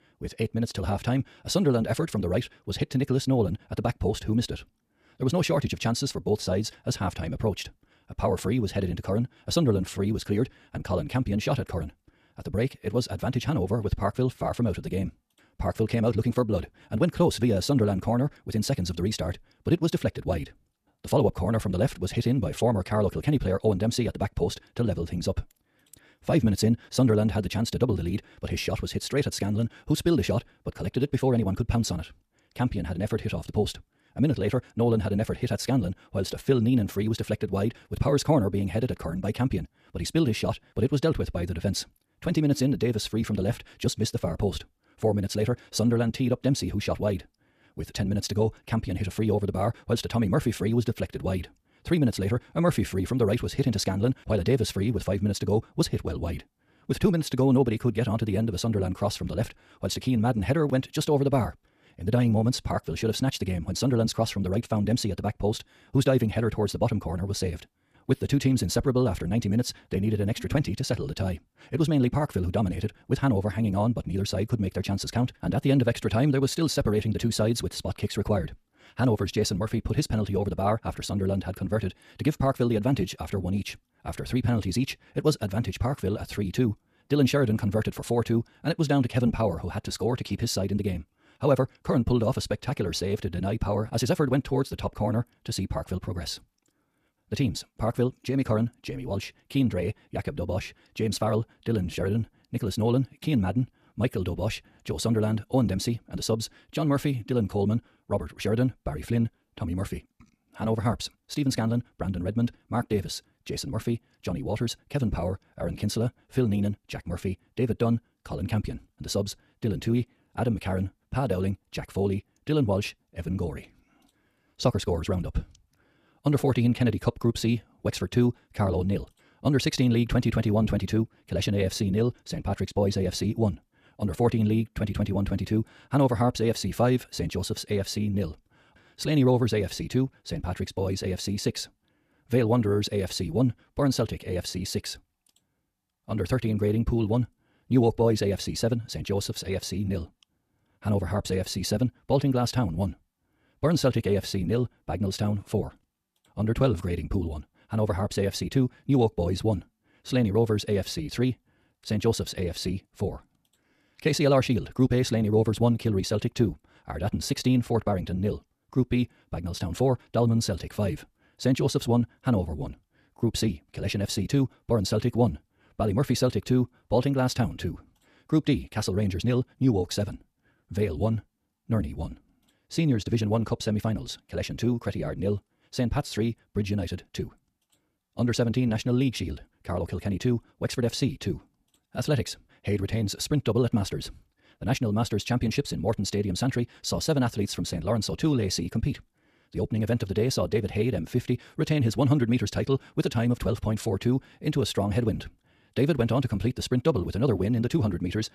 with eight minutes till half time, a Sunderland effort from the right was hit to Nicholas Nolan at the back post, who missed it. There was no shortage of chances for both sides as half time approached. A power free was headed into Curran, a Sunderland free was cleared, and Colin Campion shot at Curran. At the break, it was advantage Hanover with Parkville far from out of the game. Parkville came out looking for blood and went close via Sunderland corner within seconds of the restart, but it was deflected wide. The follow-up corner from the left was hit in by former Carlo Kilkenny player Owen Dempsey at the back post to level things up. Five minutes in, Sunderland had the chance to double the lead, but his shot was hit straight at Scanlon, who spilled the shot but collected it before anyone could pounce on it. Campion had an effort hit off the post. A minute later, Nolan had an effort hit at Scanlan, whilst a Phil Neenan free was deflected wide, with Powers Corner being headed at Kern by Campion, but he spilled his shot, but it was dealt with by the defence. Twenty minutes in, Davis free from the left, just missed the far post. Four minutes later, Sunderland teed up Dempsey, who shot wide. With ten minutes to go, Campion hit a free over the bar, whilst a Tommy Murphy free was deflected wide. Three minutes later, a Murphy free from the right was hit into Scanlon, while a Davis free, with five minutes to go, was hit well wide. With two minutes to go, nobody could get onto the end of a Sunderland cross from the left, whilst a keen Madden header went just over the bar. In the dying moments, Parkville should have snatched the game when Sunderland's cross from the right found Dempsey at the back post, whose diving header towards the bottom corner was saved. With the two teams inseparable after 90 minutes, they needed an extra 20 to settle the tie. It was mainly Parkville who dominated, with Hanover hanging on, but neither side could make their chances count, and at the end of extra time, there was still separating the two sides with spot kicks required. Hanover's Jason Murphy put his penalty over the bar after Sunderland had converted to give Parkville the advantage after one each. After three penalties each, it was advantage Parkville at three-two. Dylan Sheridan converted for four-two, and it was down to Kevin Power who had to score to keep his side in the game. However, Curran pulled off a spectacular save to deny Power as his effort went towards the top corner to see Parkville progress. The teams: Parkville, Jamie Curran, Jamie Walsh, Keane Dre, Jakob Dobosch, James Farrell, Dylan Sheridan, Nicholas Nolan. Keen Madden, Michael Dobosch, Joe Sunderland, Owen Dempsey, and the subs John Murphy, Dylan Coleman, Robert Sheridan, Barry Flynn, Tommy Murphy. Hanover Harps Stephen Scanlan, Brandon Redmond, Mark Davis, Jason Murphy, Johnny Waters, Kevin Power, Aaron Kinsella, Phil Neenan, Jack Murphy, David Dunn, Colin Campion. And the subs Dylan Toohey, Adam McCarran, Pa Dowling, Jack Foley, Dylan Walsh, Evan Gory. Soccer scores roundup. Under 14 Kennedy Cup Group C, Wexford 2, Carlo 0. Under 16 League 2021 22, Kaleshen AFC nil, St Patrick's Boys AFC 1. Under 14 League 2021 22, Hanover Harps AFC 5. St Joseph's AFC 0. Slaney Rovers AFC 2. St. Patrick's Boys AFC 6 Vale Wanderers AFC 1 Burn Celtic AFC 6 Under 13 Grading Pool 1 New Oak Boys AFC 7 St. Joseph's AFC 0 Hanover Harps AFC 7 Bolting Glass Town 1 Burn Celtic AFC 0 Bagnallstown 4 Under 12 Grading Pool 1 Hanover Harps AFC 2, New Oak Boys 1, Slaney Rovers AFC 3, St. Joseph's AFC 4. KCLR Shield, Group A, Slaney Rovers 1, Killery Celtic 2, Ardatton 16, Fort Barrington nil. Group B, Bagnallstown 4, Dalman Celtic 5, St. Joseph's 1, Hanover 1, Group C, Kaleshen FC 2, Burren Celtic 1, Valley Murphy Celtic 2, Baltinglass Town 2. Group D, Castle Rangers nil, New Oak 7. Vale 1, Nurney 1. Seniors Division 1 Cup Semi-Finals, Kaleshen 2, Crettyard nil, St. Pat's 3, Bridge United 2. Under-17 National League Shield, Carlo Kilkenny 2, Wexford FC 2. Athletics, Hayde retains sprint double at Masters. The National Masters Championships in Morton Stadium, Santry saw seven athletes from St. Lawrence O'Toole AC compete. The opening event of the day saw David Haid M50 retain his 100 metres title with a time of 12.42 into a strong headwind. David went on to complete the sprint double with another win in the 200 metres